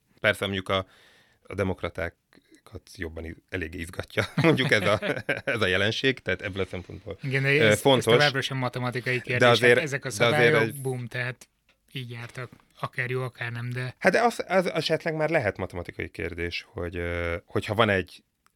Persze, mondjuk a, a demokraták jobban elég izgatja, mondjuk ez a, ez a, jelenség, tehát ebből a szempontból Igen, de ez, fontos. A sem matematikai kérdés, de azért, hát ezek a szabályok, boom, tehát így jártak, akár jó, akár nem, de... Hát az, az, az esetleg már lehet matematikai kérdés, hogy, hogyha van egy,